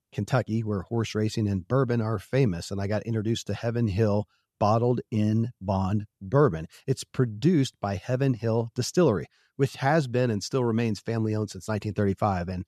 Kentucky where horse racing and bourbon are famous and I got introduced to Heaven Hill Bottled in Bond bourbon. It's produced by Heaven Hill Distillery, which has been and still remains family owned since 1935. And